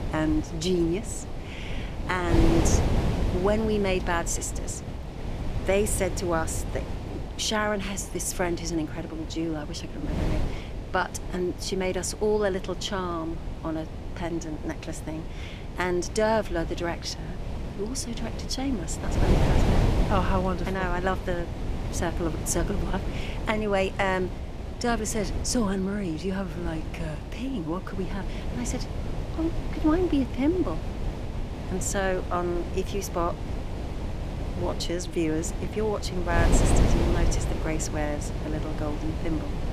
and genius. And when we made Bad Sisters, they said to us that Sharon has this friend who's an incredible jeweler. I wish I could remember her name. But and she made us all a little charm on a pendant necklace thing. And Dervla, the director, who also directed Shameless, that's where we first met. Oh, how wonderful! I know. I love the. Circle of circle of life. Anyway, um, Davila said, "So Anne Marie, do you have like a thing? What could we have?" And I said, well, could mine be a thimble?" And so, on. If you spot watchers, viewers, if you're watching Rad Sisters, you'll notice that Grace wears a little golden thimble